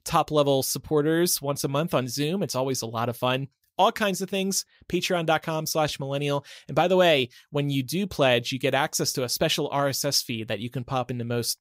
top level supporters once a month on Zoom. It's always a lot of fun. All kinds of things. Patreon.com slash millennial. And by the way, when you do pledge, you get access to a special RSS feed that you can pop into most